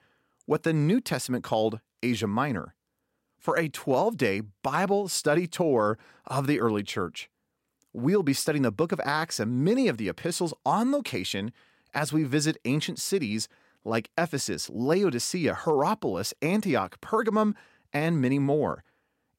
what the New Testament called Asia Minor, for a 12 day Bible study tour of the early church. We'll be studying the book of Acts and many of the epistles on location as we visit ancient cities. Like Ephesus, Laodicea, Hierapolis, Antioch, Pergamum, and many more.